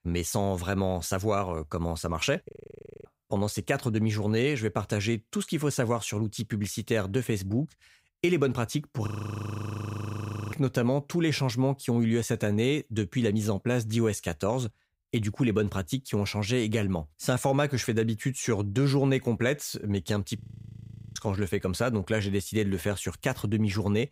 mais sans vraiment savoir comment ça marchait. pendant ces quatre demi-journées, je vais partager tout ce qu'il faut savoir sur l'outil publicitaire de Facebook et les bonnes pratiques pour réussir avec notamment tous les changements qui ont eu lieu cette année depuis la mise en place d'iOS 14, et du coup les bonnes pratiques qui ont changé également. C'est un format que je fais d'habitude sur deux journées complètes, mais qui est un petit dense quand je le fais comme ça. Donc là j'ai décidé de le faire sur quatre demi-journées